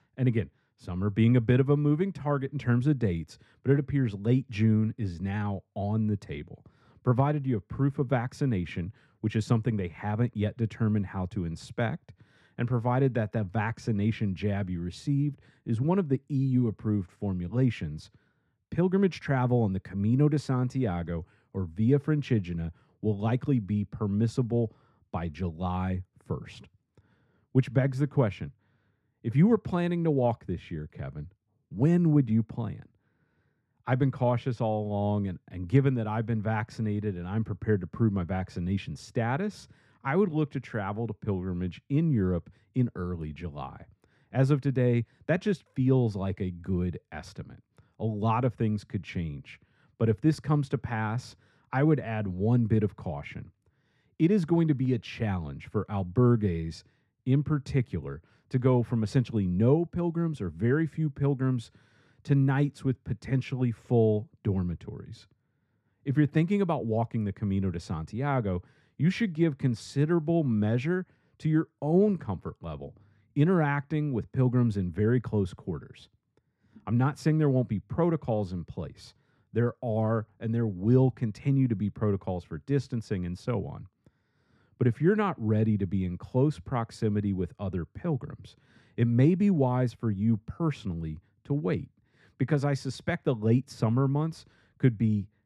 And again, summer being a bit of a moving target in terms of dates, but it appears late June is now on the table. Provided you have proof of vaccination, which is something they haven't yet determined how to inspect, and provided that the vaccination jab you received is one of the EU approved formulations. Pilgrimage travel on the Camino de Santiago or Via Francigena will likely be permissible by July 1st. Which begs the question if you were planning to walk this year, Kevin, when would you plan? I've been cautious all along, and, and given that I've been vaccinated and I'm prepared to prove my vaccination status, I would look to travel to pilgrimage in Europe in early July. As of today, that just feels like a good estimate a lot of things could change but if this comes to pass i would add one bit of caution it is going to be a challenge for albergues in particular to go from essentially no pilgrims or very few pilgrims to nights with potentially full dormitories if you're thinking about walking the camino to santiago you should give considerable measure to your own comfort level interacting with pilgrims in very close quarters I'm not saying there won't be protocols in place. There are and there will continue to be protocols for distancing and so on. But if you're not ready to be in close proximity with other pilgrims, it may be wise for you personally to wait. Because I suspect the late summer months could be